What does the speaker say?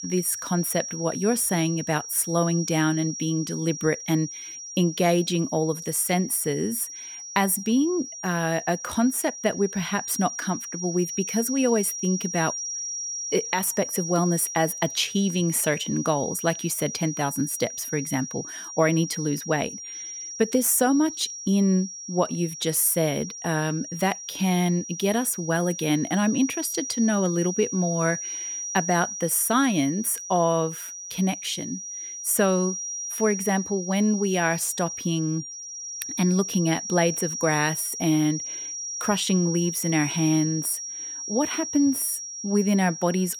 this concept, of what you're saying about slowing down and being deliberate and engaging all of the senses, as being uh, a concept that we're perhaps not comfortable with because we always think about aspects of wellness as achieving certain goals. Like you said, 10,000 steps, for example, or I need to lose weight but there's so much in what you've just said um, that can get us well again and i'm interested to know a little bit more about the science of connection so for example when we are stopping and looking at blades of grass and crushing leaves in our hands what happens within our bodies